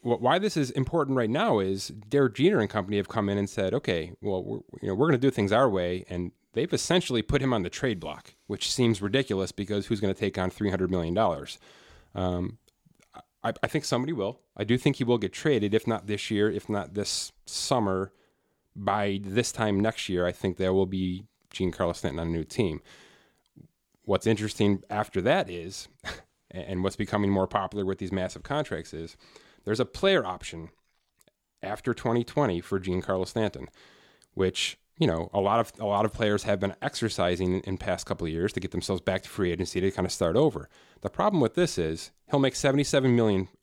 the, why this is important right now is Derek Jeter and company have come in and said, "Okay, well, we're, you know we're going to do things our way," and they've essentially put him on the trade block, which seems ridiculous because who's going to take on three hundred million dollars? Um, I think somebody will. I do think he will get traded, if not this year, if not this summer. By this time next year, I think there will be Gene Carlos Stanton on a new team. What's interesting after that is, and what's becoming more popular with these massive contracts, is there's a player option after 2020 for Gene Carlos Stanton, which. You know a lot of a lot of players have been exercising in past couple of years to get themselves back to free agency to kind of start over The problem with this is he'll make seventy seven million